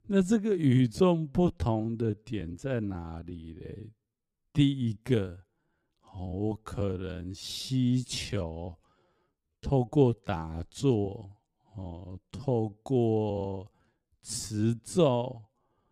那这个与众不同的点在哪里呢？第一个，哦，我可能希求透过打坐，哦，透过持咒